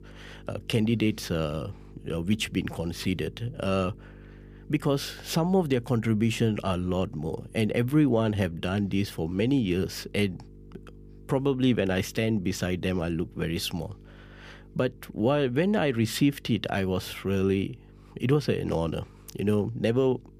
uh, candidates uh, you know, which been considered. Uh, because some of their contributions are a lot more and everyone have done this for many years and probably when i stand beside them i look very small but while, when i received it i was really it was an honor you know never,